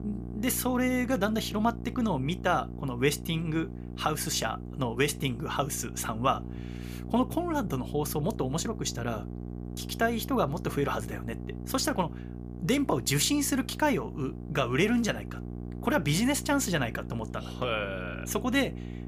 で、それがだんだん広まっていくのを見た、このウェスティングハウス社のウェスティングハウスさんは、このコンラッドの放送をもっと面白くしたら、聞きたい人がもっと増えるはずだよねって。そしたら、この電波を受信する機会が売れるんじゃないか。これはビジネスチャンスじゃないかと思ったっそこで、